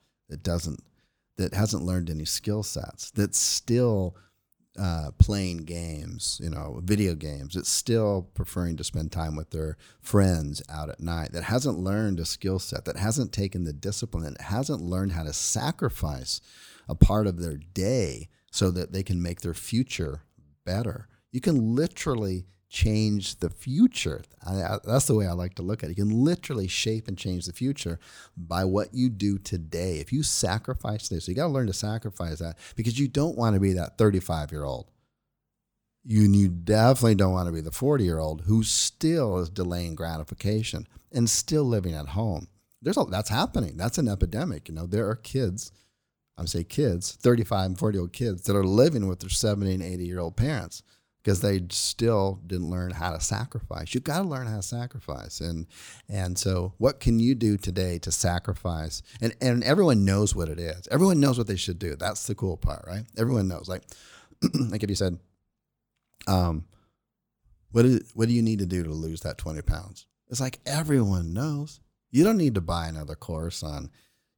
that doesn't that hasn't learned any skill sets, that's still, uh, playing games you know video games it's still preferring to spend time with their friends out at night that hasn't learned a skill set that hasn't taken the discipline and hasn't learned how to sacrifice a part of their day so that they can make their future better you can literally Change the future. I, I, that's the way I like to look at it. You can literally shape and change the future by what you do today. If you sacrifice this, you got to learn to sacrifice that because you don't want to be that thirty-five-year-old. You, you definitely don't want to be the forty-year-old who still is delaying gratification and still living at home. There's all that's happening. That's an epidemic. You know, there are kids. I'm saying kids, thirty-five and forty-year-old kids that are living with their seventy and eighty-year-old parents. Because they still didn't learn how to sacrifice. You have got to learn how to sacrifice, and and so what can you do today to sacrifice? And and everyone knows what it is. Everyone knows what they should do. That's the cool part, right? Everyone knows. Like like if you said, um, what is, what do you need to do to lose that twenty pounds? It's like everyone knows. You don't need to buy another course on.